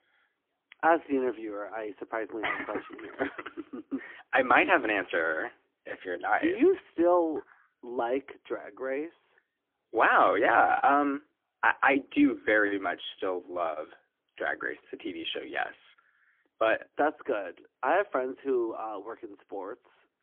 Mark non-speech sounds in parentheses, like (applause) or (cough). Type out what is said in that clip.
As the interviewer, I surprisingly have a question here. (laughs) I might have an answer if you're not. Nice. Do you still like Drag Race? Wow. Yeah. Um. I I do very much still love Drag Race, the TV show. Yes. But that's good. I have friends who uh work in sports